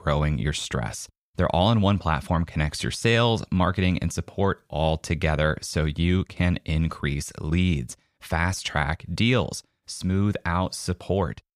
your stress. Their all in one platform connects your sales, marketing, and support all together so you can increase leads, fast track deals, smooth out support,